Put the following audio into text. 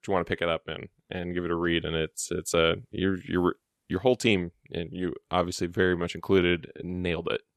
you want to pick it up and and give it a read and it's it's uh your your your whole team and you obviously very much included nailed it